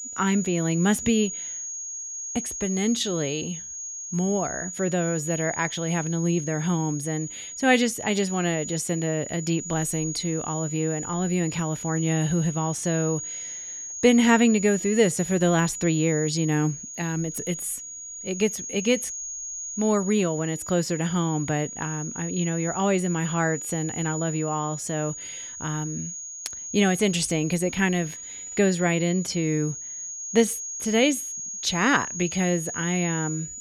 I'm feeling must be exponentially more for those that are actually having to leave their homes, and so I just I just want to just send a, a deep blessing to all of you and all of you in California who have also been having to go through this so for the last three years. You know, um, it's it's it gets it gets more real when it's closer to home. But um, I, you know, you're always in my hearts, and and I love you all. So um, you know, it's interesting because it kind of goes right into this today's chat because i um